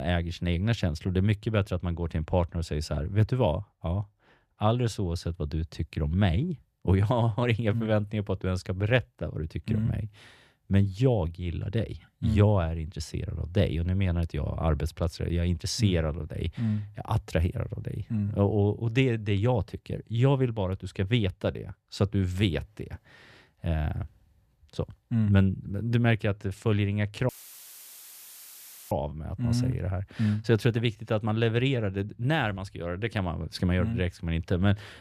äger sina egna känslor. Det är mycket bättre att man går till en partner och säger så här, vet du vad? Ja, alldeles oavsett vad du tycker om mig och jag har inga mm. förväntningar på att du ens ska berätta vad du tycker mm. om mig men jag gillar dig. Mm. Jag är intresserad av dig och nu menar att jag att jag är intresserad mm. av dig. Mm. Jag är attraherad av dig. Mm. Och, och det är det jag tycker. Jag vill bara att du ska veta det, så att du vet det. Eh, så. Mm. Men, men du märker att det följer inga krav med att mm. man säger det här. Mm. Så jag tror att det är viktigt att man levererar det när man ska göra det. det kan man ska man göra mm. direkt, man inte? men,